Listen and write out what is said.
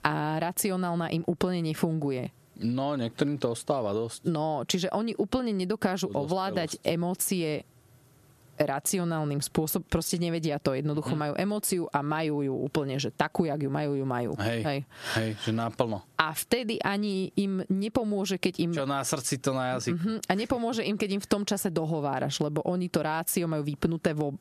a racionálna im úplne nefunguje. No, niektorým to ostáva dosť. No, čiže oni úplne nedokážu ovládať emócie racionálnym spôsobom. Proste nevedia to. Jednoducho mm-hmm. majú emociu a majú ju úplne, že takú, jak ju majú, ju majú. Hej, hej, hej že náplno. A vtedy ani im nepomôže, keď im... Čo na srdci, to na jazyk. Mm-hmm. A nepomôže im, keď im v tom čase dohováraš, lebo oni to rácio majú vypnuté vo...